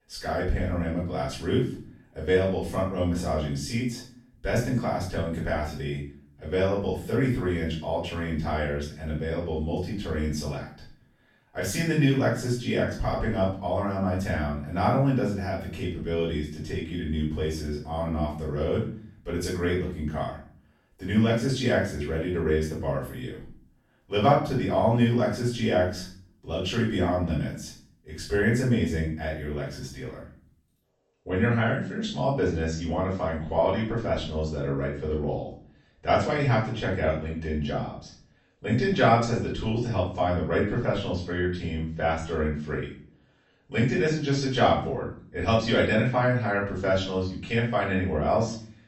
sky panorama glass roof, available front row massaging seats, best in class towing capacity. Available 33 inch all terrain tires, and available multi terrain select. I've seen the new Lexus GX popping up all around my town, and not only does it have the capabilities to take you to new places on and off the road, but it's a great looking car. The new Lexus GX is ready to raise the bar for you. Live up to the all new Lexus GX, luxury beyond limits. Experience amazing at your Lexus dealer. When you're hiring for your small business, you want to find quality professionals that are right for the role. That's why you have to check out LinkedIn jobs. LinkedIn jobs has the tools to help find the right professionals for your team faster and free. LinkedIn isn't just a job board. It helps you identify and hire professionals you can't find anywhere else,